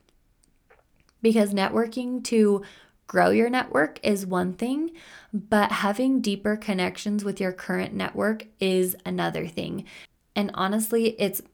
Because networking to grow your network is one thing, but having deeper connections with your current network is another thing. And honestly, it's